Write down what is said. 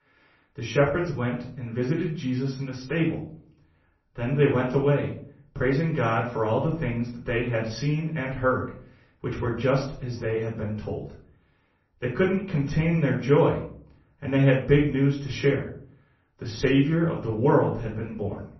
the shepherds went and visited Jesus in a stable. Then they went away, praising God for all the things that they had seen and heard, which were just as they had been told. They couldn't contain their joy, and they had big news to share the Savior of the world had been born.